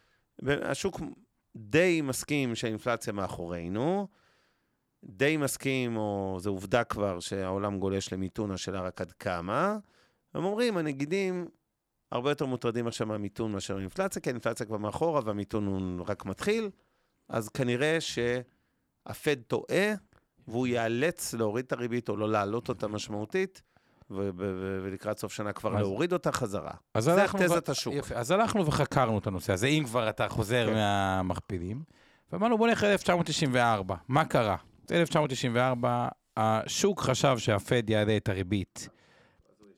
השוק די מסכים שהאינפלציה מאחורינו, די מסכים, או זו עובדה כבר שהעולם גולש למיתון, השאלה רק עד כמה, הם אומרים, הנגידים, הרבה יותר מוטרדים עכשיו מהמיתון מאשר מהאינפלציה, כי האינפלציה כבר מאחורה והמיתון הוא רק מתחיל, אז כנראה שהפד טועה, והוא יאלץ להוריד את הריבית או לא להעלות אותה משמעותית, ולקראת ו- ו- ו- סוף שנה כבר אז... להוריד אותה חזרה. זו התזת ו... השוק. יופי, אז הלכנו וחקרנו את הנושא הזה, אם כבר אתה חוזר כן. מהמכפילים. ואמרנו, בוא נלך 1994, מה קרה? 1994, השוק חשב שהפד יעלה את הריבית.